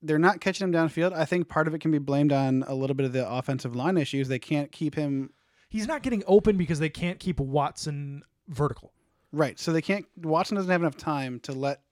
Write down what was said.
they're not catching him downfield. I think part of it can be blamed on a little bit of the offensive line issues. They can't keep him. He's not getting open because they can't keep Watson vertical. Right. So they can't, Watson doesn't have enough time to let